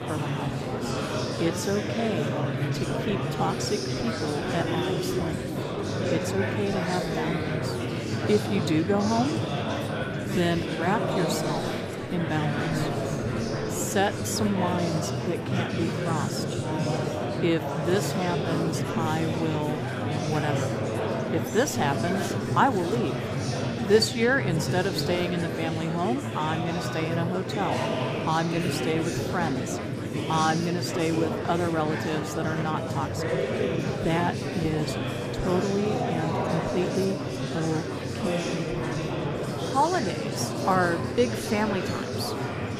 for the holidays. It's okay to keep toxic people at arm's length. It's okay to have boundaries. If you do go home, then wrap yourself in boundaries. Set some lines that can't be crossed. If this happens, I will whatever. If this happens, I will leave. This year, instead of staying in the family home, I'm going to stay in a hotel. I'm going to stay with friends. I'm going to stay with other relatives that are not toxic. That is totally and completely okay. Holidays are big family times.